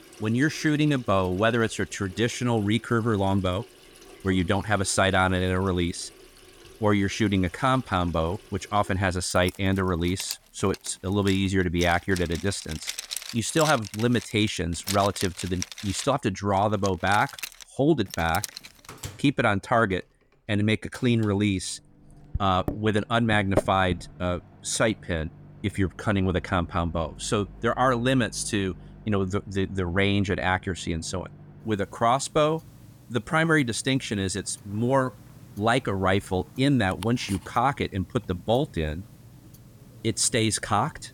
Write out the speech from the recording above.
when you're shooting a bow, whether it's a traditional recurve or longbow, where you don't have a sight on it and a release, or you're shooting a compound bow, which often has a sight and a release, so it's a little bit easier to be accurate at a distance you still have limitations relative to the you still have to draw the bow back hold it back keep it on target and make a clean release uh, with an unmagnified uh, sight pin if you're cutting with a compound bow so there are limits to you know the, the the range and accuracy and so on with a crossbow the primary distinction is it's more like a rifle in that once you cock it and put the bolt in it stays cocked